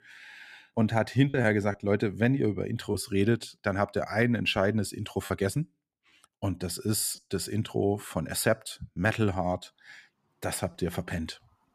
Und hat hinterher gesagt, Leute, wenn ihr über Intros redet, dann habt ihr ein entscheidendes Intro vergessen. Und das ist das Intro von Accept, Metal Heart. Das habt ihr verpennt.